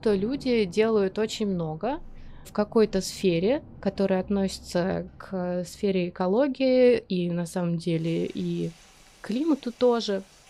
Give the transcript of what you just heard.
люди делают очень много в какой-то сфере, которая относится к сфере экологии и на самом деле и климату тоже,